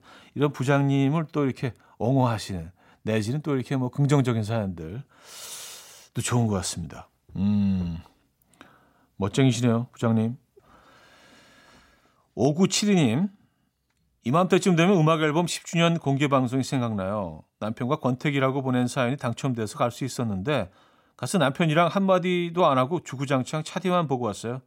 이런 부장님을 또 이렇게 엉어하시는 내지는 또 이렇게 뭐 긍정적인 사연들또 좋은 것 같습니다. 음. 멋쟁이시네요, 부장님. 5972님. 이맘때쯤 되면 음악앨범 10주년 공개방송이 생각나요. 남편과 권태기라고 보낸 사연이 당첨돼서 갈수 있었는데, 가서 남편이랑 한마디도 안 하고 주구장창 차디만 보고 왔어요.